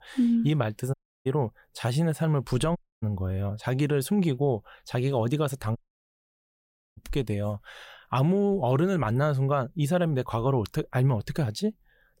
음. 이 말뜻은 한마디로 자신의 삶을 부정을 하는 거예요. 자기를 숨기고 자기가 어디 가서 당당하고 없게 돼요. 아무 어른을 만나는 순간 이 사람이 내 과거를 어떻게, 알면 어떻게 하지?